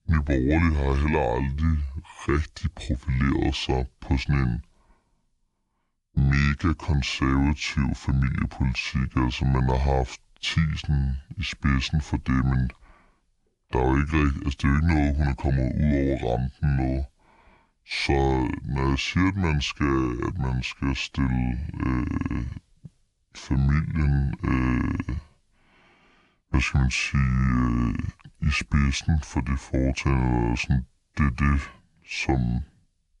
Nyborgerlig har heller aldrig rigtig profileret sig på sådan en mega konservativ familiepolitik. Altså, man har haft tisen i spidsen for det, men der er jo ikke rigt- altså det er jo ikke noget, hun er kommet ud over rampen med. Så når jeg siger, at man skal, at man skal stille øh, familien øh, hvad skal man sige, øh, i spidsen for det foretagende, eller sådan, det er det, som